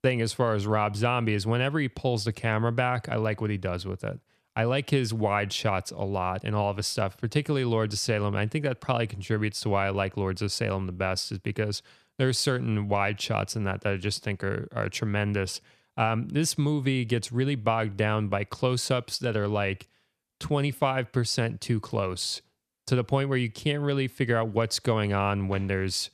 thing as far as Rob Zombie is whenever he pulls the camera back, I like what he does with it. I like his wide shots a lot, in all of his stuff, particularly Lords of Salem. I think that probably contributes to why I like Lords of Salem the best is because there are certain wide shots in that that I just think are are tremendous. Um, this movie gets really bogged down by close-ups that are like. 25 percent too close to the point where you can't really figure out what's going on when there's